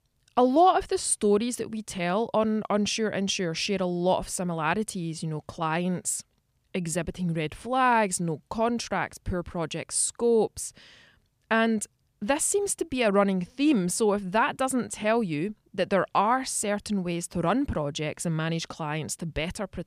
A lot of the stories that we tell on Unsure Insure share a lot of similarities, you know, clients exhibiting red flags, no contracts, poor project scopes. And this seems to be a running theme. So, if that doesn't tell you that there are certain ways to run projects and manage clients to better